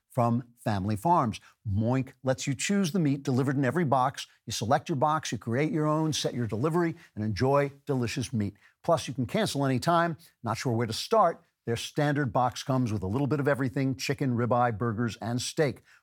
from Family Farms Moink lets you choose the meat delivered in every box. You select your box, you create your own, set your delivery and enjoy delicious meat. Plus you can cancel anytime. Not sure where to start? Their standard box comes with a little bit of everything: chicken, ribeye, burgers, and steak.